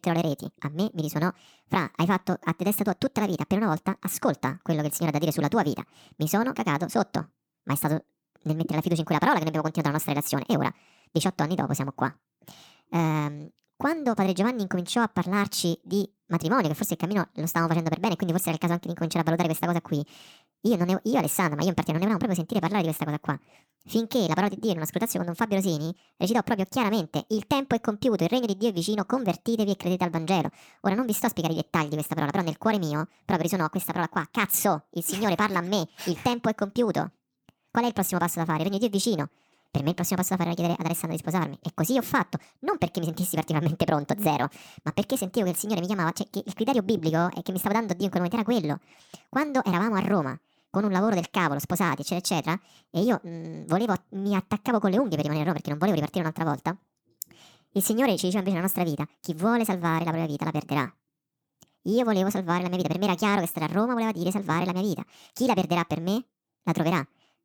le reti A me mi risuonò Fra hai fatto a testa tua tutta la vita Per una volta ascolta Quello che il Signore ha da dire sulla tua vita Mi sono cagato sotto Ma è stato Nel mettere la fiducia in quella parola Che noi abbiamo continuato la nostra relazione E ora 18 anni dopo siamo qua. Ehm, quando Padre Giovanni incominciò a parlarci di matrimonio, che forse il cammino lo stavamo facendo per bene, e quindi forse era il caso anche di incominciare a valutare questa cosa qui, io e nevo- Alessandro, ma io in partita, non ne volevamo proprio sentire parlare di questa cosa qua. Finché la parola di Dio in una scrutazione con Don Fabio Rosini... Recitò proprio chiaramente: Il tempo è compiuto, il regno di Dio è vicino. Convertitevi e credete al Vangelo. Ora non vi sto a spiegare i dettagli di questa parola, però nel cuore mio proprio risuonò questa parola qua: Cazzo, il Signore parla a me. Il tempo è compiuto. Qual è il prossimo passo da fare? Il regno di Dio è vicino. Per me, il prossimo passo da fare era chiedere ad Alessandro di sposarmi, e così ho fatto. Non perché mi sentissi particolarmente pronto, zero. Ma perché sentivo che il Signore mi chiamava, cioè che il criterio biblico è che mi stava dando Dio in quel momento era quello. Quando eravamo a Roma con un lavoro del cavolo, sposati, eccetera, eccetera, e io mh, volevo, mi attaccavo con le unghie per rimanere a Roma perché non volevo ripartire un'altra volta, il Signore ci diceva invece la nostra vita, chi vuole salvare la propria vita la perderà. Io volevo salvare la mia vita, per me era chiaro che stare a Roma voleva dire salvare la mia vita. Chi la perderà per me la troverà.